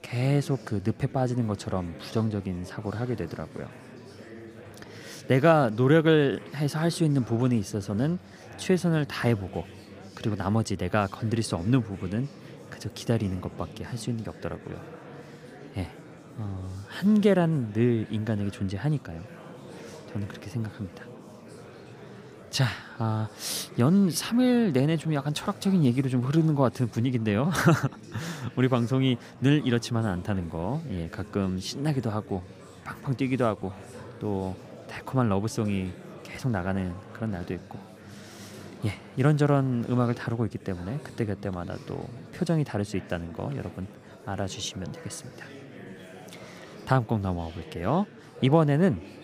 계속 그 늪에 빠지는 것처럼 부정적인 사고를 하게 되더라고요. 내가 노력을 해서 할수 있는 부분이 있어서는 최선을 다해 보고 그리고 나머지 내가 건드릴 수 없는 부분은 그저 기다리는 것밖에 할수 있는 게 없더라고요. 예. 어, 한계란 늘 인간에게 존재하니까요. 저는 그렇게 생각합니다. 자, 아, 어, 연 3일 내내 좀 약간 철학적인 얘기로 좀 흐르는 것 같은 분위기인데요. 우리 방송이 늘이렇지만은 않다는 거. 예, 가끔 신나기도 하고 빵빵 뛰기도 하고 또 달콤한 러브송이 계속 나가는 그런 날도 있고 예, 이런저런 음악을 다루고 있기 때문에 그때그때마다 또 표정이 다를 수 있다는 거 여러분 알아주시면 되겠습니다 다음 곡 넘어가 볼게요 이번에는